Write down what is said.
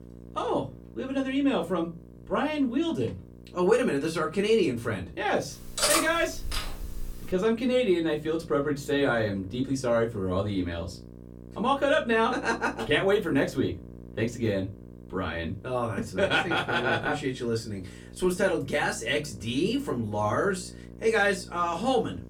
oh we have another email from brian Wieldon. oh wait a minute this is our canadian friend yes hey guys because i'm canadian i feel it's appropriate to say i am deeply sorry for all the emails i'm all cut up now can't wait for next week thanks again. Brian. Oh, that's nice. Thanks, I appreciate you listening. This one's titled Gas XD from Lars. Hey guys, uh Holman,